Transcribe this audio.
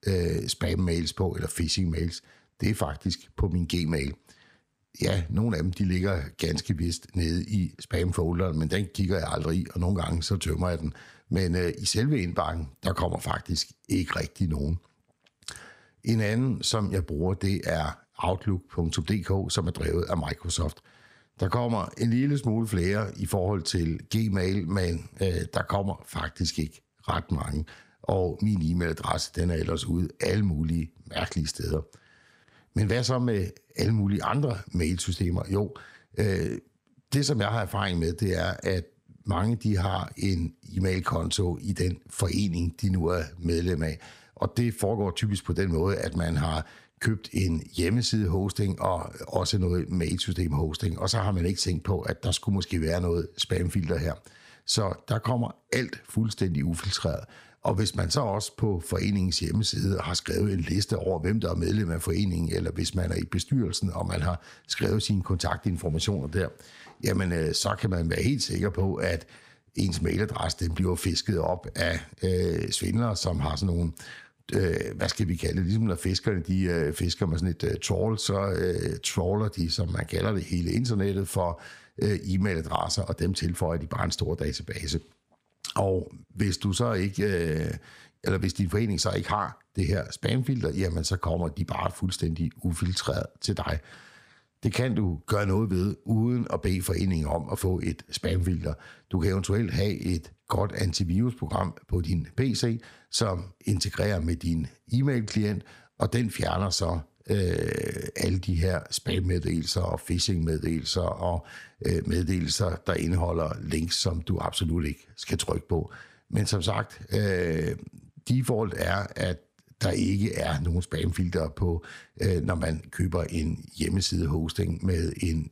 øh, spam-mails på, eller phishing-mails, det er faktisk på min Gmail. Ja, nogle af dem de ligger ganske vist nede i spamfolderen, men den kigger jeg aldrig i, og nogle gange så tømmer jeg den, men øh, i selve indbakken, der kommer faktisk ikke rigtig nogen. En anden, som jeg bruger, det er outlook.dk, som er drevet af Microsoft. Der kommer en lille smule flere i forhold til Gmail, men øh, der kommer faktisk ikke ret mange. Og min e-mailadresse, den er ellers ude alle mulige mærkelige steder. Men hvad så med alle mulige andre mailsystemer? Jo, øh, det som jeg har erfaring med, det er, at mange, de har en e-mailkonto i den forening, de nu er medlem af. Og det foregår typisk på den måde, at man har købt en hjemmeside-hosting og også noget mailsystem-hosting, og så har man ikke tænkt på, at der skulle måske være noget spamfilter her. Så der kommer alt fuldstændig ufiltreret. Og hvis man så også på foreningens hjemmeside har skrevet en liste over, hvem der er medlem af foreningen, eller hvis man er i bestyrelsen, og man har skrevet sine kontaktinformationer der, jamen så kan man være helt sikker på, at ens mailadresse, den bliver fisket op af øh, svindlere, som har sådan nogle. Øh, hvad skal vi kalde det? Ligesom, når fiskerne de, øh, fisker med sådan et øh, troll, så øh, troller de, som man kalder det hele internettet, for øh, e-mailadresser, og dem tilføjer de bare en stor database. Og hvis du så ikke øh, eller hvis din forening så ikke har det her spamfilter, jamen så kommer de bare fuldstændig ufiltreret til dig. Det kan du gøre noget ved, uden at bede foreningen om at få et spamfilter. Du kan eventuelt have et godt antivirusprogram på din pc, som integrerer med din e-mail klient og den fjerner så øh, alle de her spammeddelelser og phishing meddelelser og øh, meddelelser, der indeholder links, som du absolut ikke skal trykke på. Men som sagt, øh, default er, at der ikke er nogen spamfilter på når man køber en hjemmeside-hosting med en